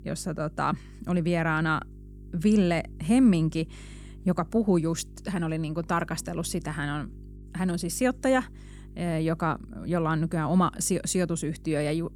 jossa tota, oli vieraana Ville Hemminkin joka puhui just, hän oli niinku tarkastellut sitä, hän on, hän on siis sijoittaja, joka, jolla on nykyään oma sijoitusyhtiö ja ju,